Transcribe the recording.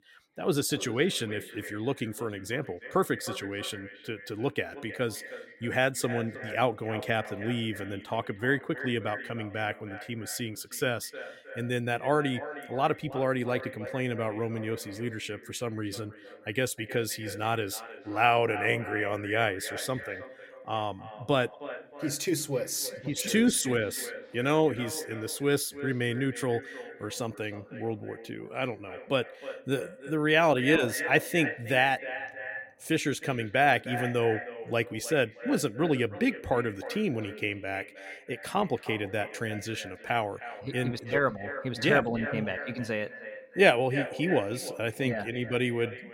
that was a situation if, if you're looking for an example perfect situation to, to look at because you had someone the outgoing captain leave and then talk very quickly about coming back when the team was seeing success and then that already a lot of people already like to complain about roman yosi's leadership for some reason i guess because he's not as loud and angry on the ice or something um, but He's too Swiss. He's too true. Swiss. You know, he's in the Swiss remain neutral or something, World War II. I don't know. But the, the reality is, I think that Fisher's coming back, even though, like we said, wasn't really a big part of the team when he came back, it complicated that transition of power. He, in, he was terrible. He was yeah. terrible when he came back. You can say it. Yeah, well, he he was. I think yeah. anybody would